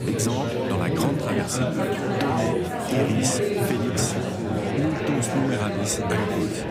Exemple dans La Grande Traversée. Donek, Eris, Félix, Multos numerabis amicos.